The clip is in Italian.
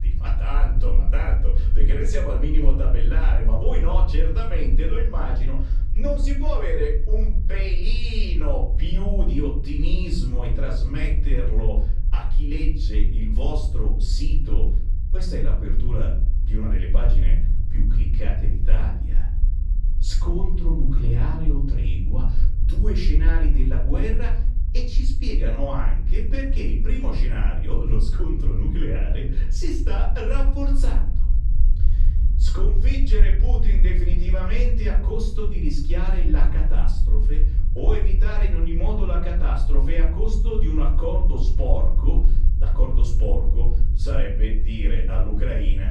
ma tanto, ma tanto, perché noi siamo al minimo tabellare, ma voi no, certamente, lo immagino. Non si può avere un pelino più di ottimismo e trasmetterlo a chi legge il vostro sito? Questa è l'apertura di una delle pagine più cliccate d'Italia. Scontro nucleare o tregua, due scenari della guerra e ci spiegano anche perché il primo scenario, lo scontro nucleare, si sta rafforzando. Sconfiggere Putin definitivamente a costo di rischiare la catastrofe o evitare in ogni modo la catastrofe a costo di un accordo sporco. L'accordo sporco sarebbe dire all'Ucraina: